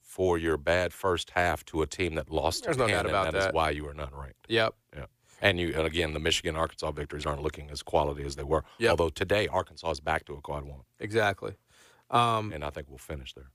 for your bad first half to a team that lost There's a no pin. Doubt about and that, that is why you are not ranked. Yep. Yeah. And, you, and again, the Michigan Arkansas victories aren't looking as quality as they were. Yep. Although today, Arkansas is back to a quad one. Exactly. Um, and I think we'll finish there.